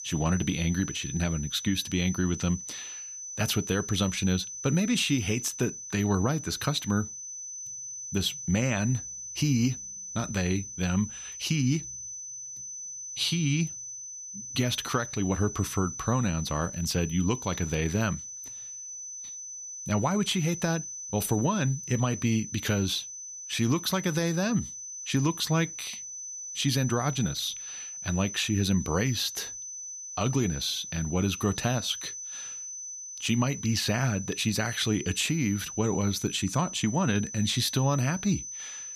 She wanted to be angry, but she didn't have an excuse to be angry with them. That's what their presumption is. But maybe she hates that they were right. This customer, this man, he, not they, them, he, he guessed correctly what her preferred pronouns are and said, You look like a they, them. Now, why would she hate that? Well, for one, it might be because she looks like a they, them. She looks like. She's androgynous and like she has embraced ugliness and what is grotesque. She might be sad that she's actually achieved what it was that she thought she wanted and she's still unhappy.